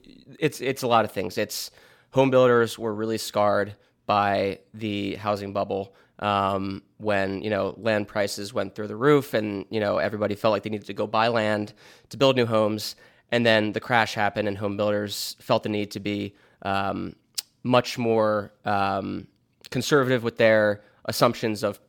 it's it's a lot of things. It's home builders were really scarred by the housing bubble um, when you know land prices went through the roof, and you know everybody felt like they needed to go buy land to build new homes. And then the crash happened, and home builders felt the need to be um, much more um, conservative with their. Assumptions of